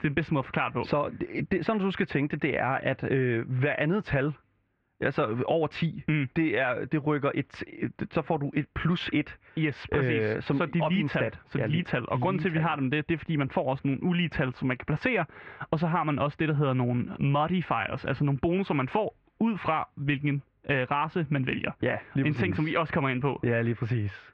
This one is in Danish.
den bedste måde at forklare på. Så, det. det Sådan du skal tænke det, det er, at øh, hver andet tal, altså over 10, mm. det er, det rykker et, et, et, så får du et plus 1. Yes, præcis. Øh, så er det tal. De ja, og grund til, at vi har dem, det er, det er fordi man får også nogle ulige tal, som man kan placere. Og så har man også det, der hedder nogle modifiers, altså nogle bonusser, man får ud fra, hvilken øh, race man vælger. Ja, lige præcis. En ting, som vi også kommer ind på. Ja, lige præcis.